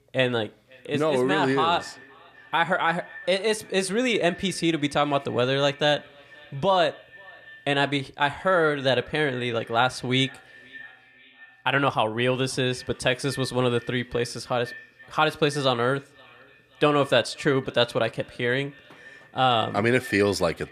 and like it's not it's it really hot is. I heard I heard, it's it's really NPC to be talking about the weather like that. But and I be I heard that apparently like last week I don't know how real this is, but Texas was one of the three places hottest hottest places on earth. Don't know if that's true, but that's what I kept hearing. Um, I mean it feels like it